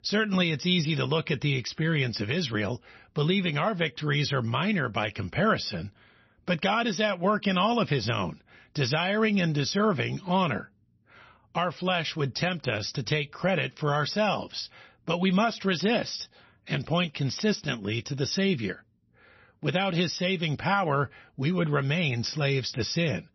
Certainly, it's easy to look at the experience of Israel, believing our victories are minor by comparison, but God is at work in all of His own, desiring and deserving honor. Our flesh would tempt us to take credit for ourselves, but we must resist and point consistently to the Savior. Without His saving power, we would remain slaves to sin.